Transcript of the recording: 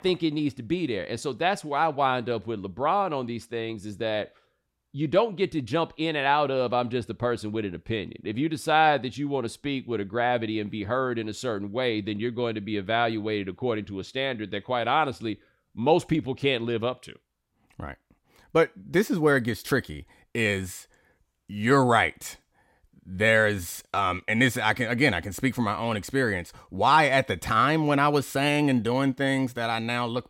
think it needs to be there and so that's why i wind up with lebron on these things is that you don't get to jump in and out of i'm just a person with an opinion if you decide that you want to speak with a gravity and be heard in a certain way then you're going to be evaluated according to a standard that quite honestly most people can't live up to right but this is where it gets tricky is you're right There's, um, and this I can again, I can speak from my own experience. Why, at the time when I was saying and doing things that I now look